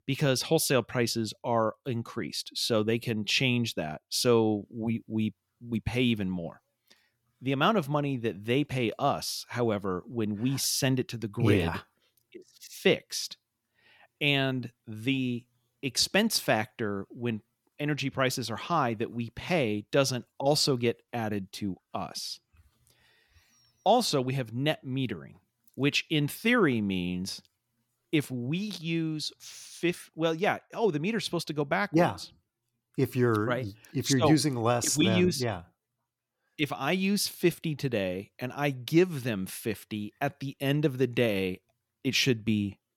because wholesale prices are increased. So they can change that. So we, we, we pay even more the amount of money that they pay us however when we send it to the grid yeah. is fixed and the expense factor when energy prices are high that we pay doesn't also get added to us also we have net metering which in theory means if we use fifth, well yeah oh the meter's supposed to go backwards yeah. if you're right? if you're so using less we than, use yeah if I use 50 today and I give them 50 at the end of the day, it should be